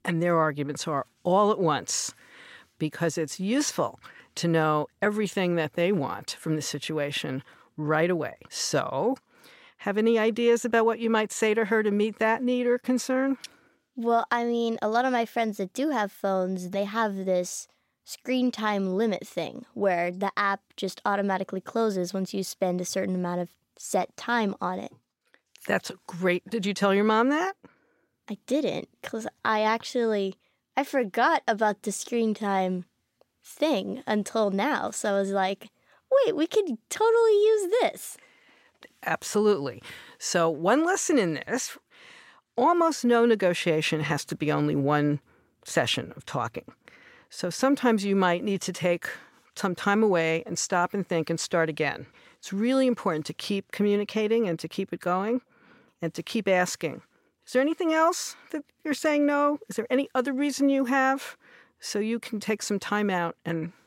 and their arguments are all at once because it's useful to know everything that they want from the situation right away. So, have any ideas about what you might say to her to meet that need or concern? Well, I mean, a lot of my friends that do have phones, they have this screen time limit thing where the app just automatically closes once you spend a certain amount of set time on it. That's great. Did you tell your mom that? I didn't cuz I actually I forgot about the screen time thing until now. So I was like, "Wait, we could totally use this." Absolutely. So one lesson in this Almost no negotiation has to be only one session of talking. So sometimes you might need to take some time away and stop and think and start again. It's really important to keep communicating and to keep it going and to keep asking Is there anything else that you're saying no? Is there any other reason you have? So you can take some time out and